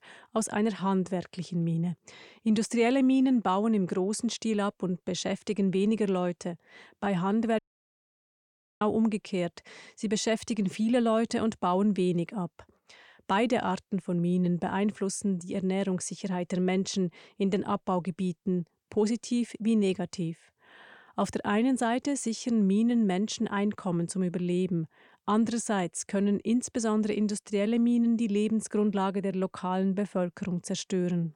aus einer handwerklichen Mine. Industrielle Minen bauen im großen Stil ab und beschäftigen weniger Leute. Bei handwerklichen genau umgekehrt. Sie beschäftigen viele Leute und bauen wenig ab. Beide Arten von Minen beeinflussen die Ernährungssicherheit der Menschen in den Abbaugebieten positiv wie negativ. Auf der einen Seite sichern Minen Menschen Einkommen zum Überleben, andererseits können insbesondere industrielle Minen die Lebensgrundlage der lokalen Bevölkerung zerstören.